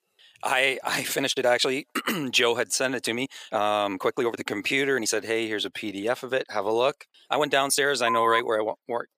I I finished it actually. Joe had sent it to me um quickly over the computer and he said, "Hey, here's a PDF of it. Have a look." I went downstairs. I know right where I work,